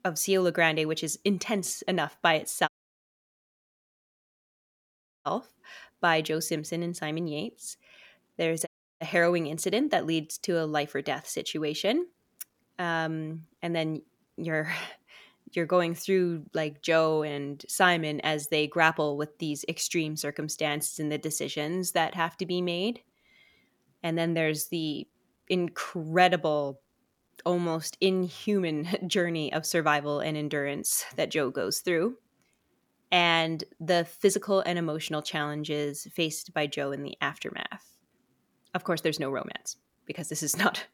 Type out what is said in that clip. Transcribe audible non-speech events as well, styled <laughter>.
of siula grande, which is intense enough by itself, by joe simpson and simon yates. there's a harrowing incident that leads to a life or death situation. Um, and then you're. <laughs> you're going through like joe and simon as they grapple with these extreme circumstances and the decisions that have to be made and then there's the incredible almost inhuman journey of survival and endurance that joe goes through and the physical and emotional challenges faced by joe in the aftermath of course there's no romance because this is not